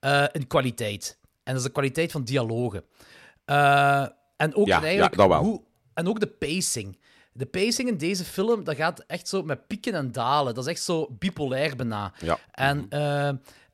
uh, in kwaliteit. En dat is de kwaliteit van dialogen. En ook de pacing. De pacing in deze film dat gaat echt zo met pieken en dalen. Dat is echt zo bipolair bijna. Ja. En,